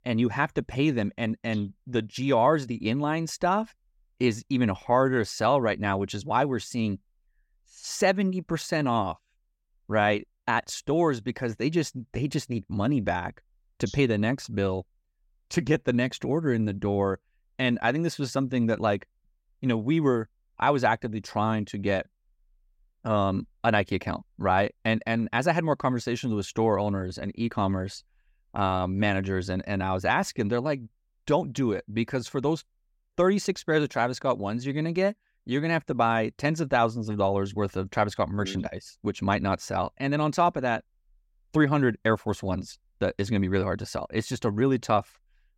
and you have to pay them and and the grs, the inline stuff is even harder to sell right now, which is why we're seeing seventy percent off, right, at stores because they just they just need money back to pay the next bill to get the next order in the door. And I think this was something that, like, you know, we were I was actively trying to get. Um, a Nike account, right? And and as I had more conversations with store owners and e-commerce managers, and and I was asking, they're like, "Don't do it," because for those thirty six pairs of Travis Scott ones, you're gonna get, you're gonna have to buy tens of thousands of dollars worth of Travis Scott merchandise, Mm -hmm. which might not sell. And then on top of that, three hundred Air Force Ones that is gonna be really hard to sell. It's just a really tough,